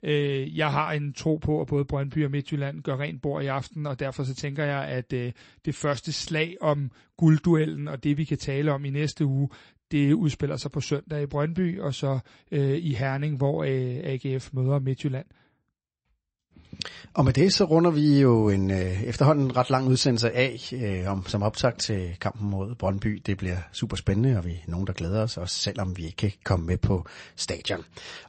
Jeg har en tro på, at både Brøndby og Midtjylland gør rent bord i aften, og derfor så tænker jeg, at det første slag om guldduellen og det, vi kan tale om i næste uge, det udspiller sig på søndag i Brøndby og så øh, i Herning, hvor øh, AGF møder Midtjylland. Og med det så runder vi jo en efterhånden ret lang udsendelse af øh, om, som optag til kampen mod Brøndby. Det bliver super spændende, og vi er nogen, der glæder os, også selvom vi ikke kan komme med på stadion.